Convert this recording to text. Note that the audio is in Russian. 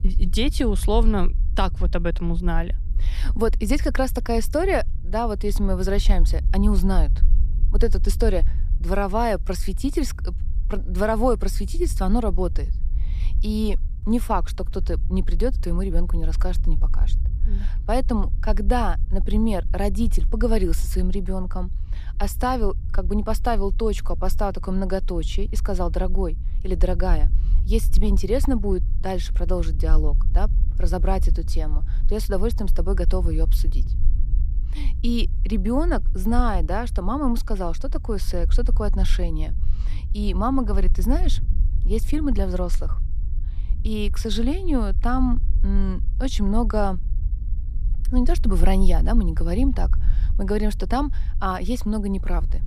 дети условно так вот об этом узнали. Вот, и здесь как раз такая история, да, вот если мы возвращаемся, они узнают. Вот эта история, дворовое просветительство, дворовое просветительство оно работает. И не факт, что кто-то не придет, то ему ребенку не расскажет и не покажет. Mm-hmm. Поэтому, когда, например, родитель поговорил со своим ребенком, оставил как бы не поставил точку, а поставил такой многоточий и сказал: дорогой или дорогая, если тебе интересно будет дальше продолжить диалог, да, разобрать эту тему, то я с удовольствием с тобой готова ее обсудить. И ребенок знает: да, что мама ему сказала, что такое секс, что такое отношения. И мама говорит: ты знаешь. Есть фильмы для взрослых, и к сожалению, там м, очень много: ну, не то чтобы вранья, да, мы не говорим так, мы говорим, что там а, есть много неправды